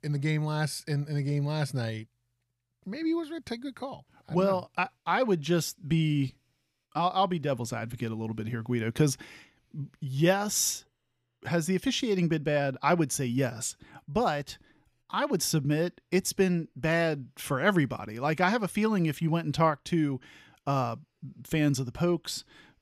in the game last in, in the game last night. Maybe it was a technical call. I well, know. I I would just be I'll, I'll be devil's advocate a little bit here, Guido. Because yes, has the officiating been bad? I would say yes, but. I would submit it's been bad for everybody. Like, I have a feeling if you went and talked to uh, fans of the Pokes,